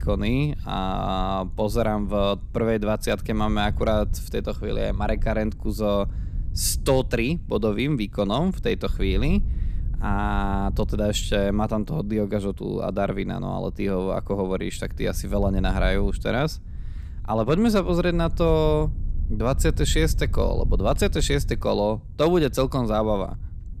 A pozerám, v prvej 20-ke máme akurát v tejto chvíli aj Mareka Rendku so 103 bodovým výkonom v tejto chvíli. A to teda ešte má tam toho Dioga a Darvina, no ale ty ho, ako hovoríš, tak ty asi veľa nenahrajú už teraz. Ale poďme sa pozrieť na to 26. kolo, lebo 26. kolo, to bude celkom zábava.